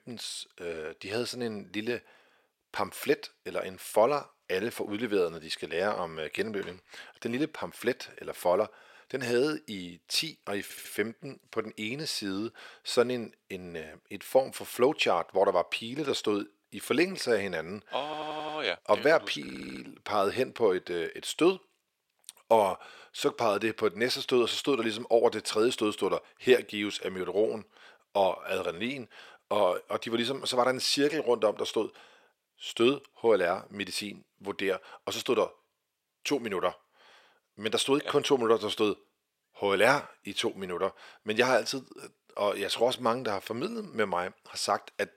øh, de havde sådan en lille pamflet eller en folder, alle for udleveret, når de skal lære om genoplevning. Øh, okay. Den lille pamflet eller folder, den havde i 10 og i 15 på den ene side sådan en, en øh, et form for flowchart, hvor der var pile, der stod i forlængelse af hinanden. Oh, ja. Og det hver husker. pil pegede hen på et, øh, et stød, og så pegede det på et næste stød, og så stod der ligesom over det tredje stød, stod der, her gives amyotron og adrenalin, og, og de var ligesom, så var der en cirkel rundt om, der stod stød, HLR, medicin, vurder, og så stod der to minutter. Men der stod ikke ja. kun to minutter, der stod HLR i to minutter. Men jeg har altid, og jeg tror også mange, der har formidlet med mig, har sagt, at